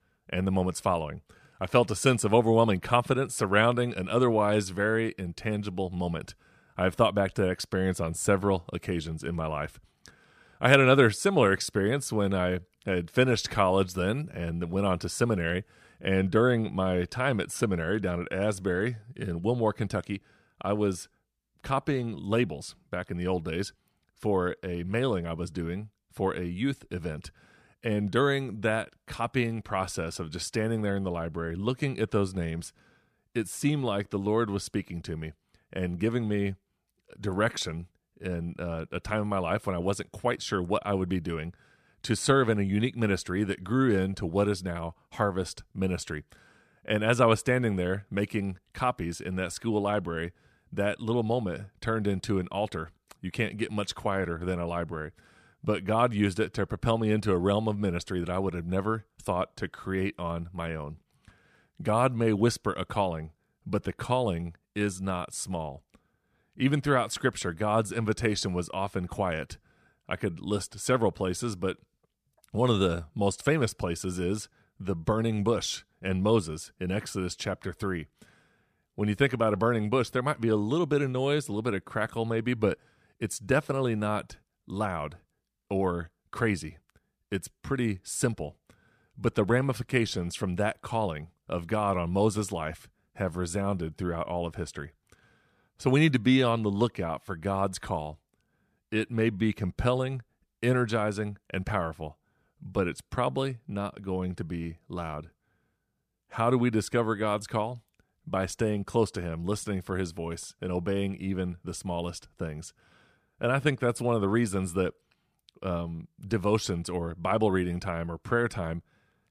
and the moments following. I felt a sense of overwhelming confidence surrounding an otherwise very intangible moment. I've thought back to that experience on several occasions in my life. I had another similar experience when I had finished college then and went on to seminary. And during my time at seminary down at Asbury in Wilmore, Kentucky, I was copying labels back in the old days for a mailing I was doing for a youth event. And during that copying process of just standing there in the library looking at those names, it seemed like the Lord was speaking to me and giving me direction in uh, a time of my life when I wasn't quite sure what I would be doing to serve in a unique ministry that grew into what is now Harvest Ministry. And as I was standing there making copies in that school library, that little moment turned into an altar. You can't get much quieter than a library. But God used it to propel me into a realm of ministry that I would have never thought to create on my own. God may whisper a calling, but the calling is not small. Even throughout scripture, God's invitation was often quiet. I could list several places, but one of the most famous places is the burning bush and Moses in Exodus chapter 3. When you think about a burning bush, there might be a little bit of noise, a little bit of crackle, maybe, but it's definitely not loud or crazy. It's pretty simple. But the ramifications from that calling of God on Moses' life. Have resounded throughout all of history. So we need to be on the lookout for God's call. It may be compelling, energizing, and powerful, but it's probably not going to be loud. How do we discover God's call? By staying close to Him, listening for His voice, and obeying even the smallest things. And I think that's one of the reasons that um, devotions or Bible reading time or prayer time